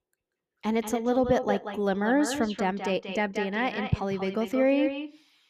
And it's a little bit like glimmers from Deb, De- Deb Dana in polyvagal theory.